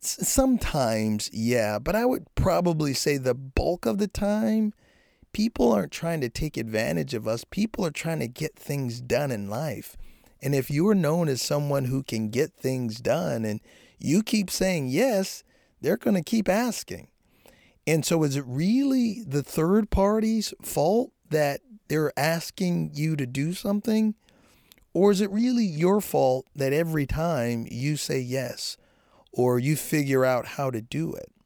Sometimes, yeah, but I would probably say the bulk of the time people aren't trying to take advantage of us. People are trying to get things done in life. And if you are known as someone who can get things done and you keep saying yes, they're gonna keep asking. And so is it really the third party's fault that they're asking you to do something? Or is it really your fault that every time you say yes or you figure out how to do it?